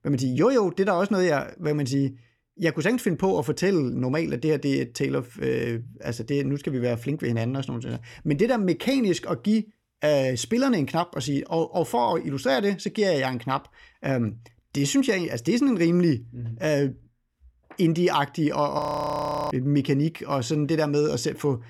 hvad man siger, jo jo, det er der også noget, jeg, hvad man siger, jeg kunne sagtens finde på at fortælle normalt, at det her, det er tale of, øh, altså det Nu skal vi være flink ved hinanden og sådan noget. Men det der mekanisk at give øh, spillerne en knap og sige, og, og for at illustrere det, så giver jeg jer en knap. Øh, det synes jeg, altså det er sådan en rimelig øh, indie og, og, mekanik og sådan det der med at få,